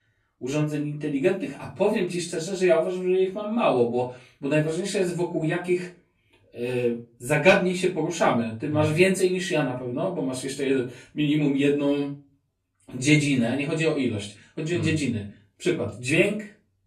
urządzeń inteligentnych, a powiem Ci szczerze, że ja uważam, że ich mam mało, bo, bo najważniejsze jest wokół jakich, y, zagadnień się poruszamy. Ty mhm. masz więcej niż ja na pewno, bo masz jeszcze jeden, minimum jedną dziedzinę. Nie chodzi o ilość. Chodzi o mhm. dziedziny. Przykład. Dźwięk.